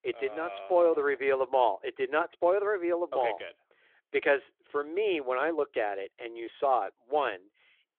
It did uh, not spoil the reveal of Mall. It did not spoil the reveal of Mall. Okay, Maul good. Because for me when I looked at it and you saw it, one,